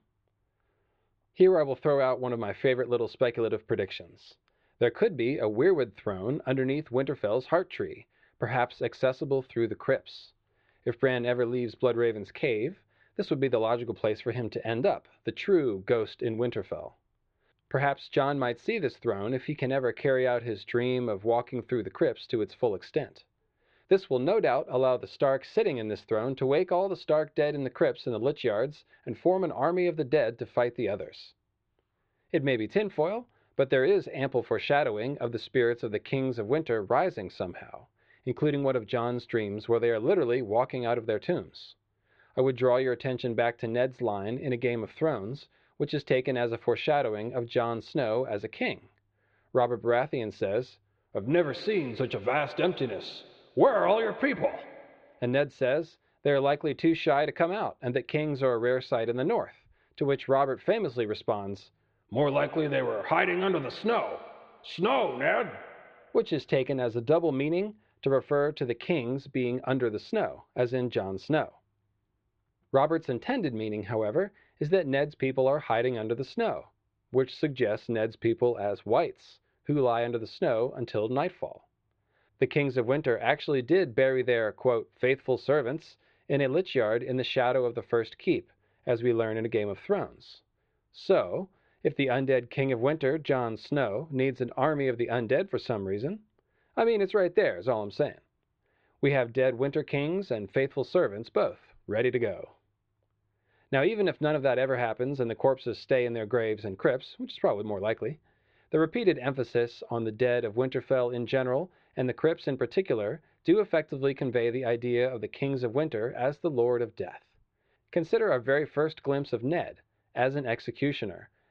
here i will throw out one of my favorite little speculative predictions. there could be a weirwood throne underneath winterfell's heart tree, perhaps accessible through the crypts. if bran ever leaves bloodraven's cave, this would be the logical place for him to end up the true ghost in winterfell. perhaps john might see this throne if he can ever carry out his dream of walking through the crypts to its full extent. This will no doubt allow the Stark sitting in this throne to wake all the Stark dead in the crypts and the lichyards and form an army of the dead to fight the others. It may be tinfoil, but there is ample foreshadowing of the spirits of the kings of winter rising somehow, including one of John's dreams where they are literally walking out of their tombs. I would draw your attention back to Ned's line in A Game of Thrones, which is taken as a foreshadowing of John Snow as a king. Robert Baratheon says, I've never seen such a vast emptiness. Where are all your people? And Ned says, they are likely too shy to come out, and that kings are a rare sight in the north. To which Robert famously responds, more likely they were hiding under the snow. Snow, Ned! Which is taken as a double meaning to refer to the kings being under the snow, as in John Snow. Robert's intended meaning, however, is that Ned's people are hiding under the snow, which suggests Ned's people as whites who lie under the snow until nightfall. The kings of winter actually did bury their, quote, faithful servants in a lichyard in the shadow of the first keep, as we learn in a Game of Thrones. So, if the undead king of winter, John Snow, needs an army of the undead for some reason, I mean, it's right there, is all I'm saying. We have dead winter kings and faithful servants both ready to go. Now, even if none of that ever happens and the corpses stay in their graves and crypts, which is probably more likely, the repeated emphasis on the dead of Winterfell in general, and the crypts in particular, do effectively convey the idea of the kings of winter as the lord of death. Consider our very first glimpse of Ned as an executioner,